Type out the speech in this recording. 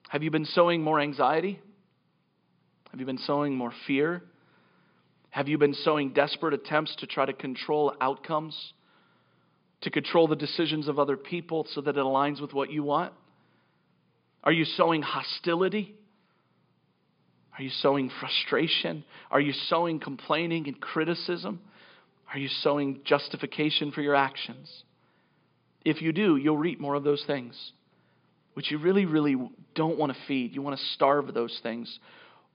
Have you been sowing more anxiety? Have you been sowing more fear? Have you been sowing desperate attempts to try to control outcomes, to control the decisions of other people so that it aligns with what you want? Are you sowing hostility? Are you sowing frustration? Are you sowing complaining and criticism? Are you sowing justification for your actions? If you do, you'll reap more of those things, which you really, really don't want to feed. You want to starve those things.